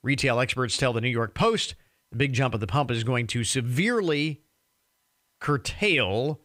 retail experts tell the new york post, the big jump of the pump is going to severely curtail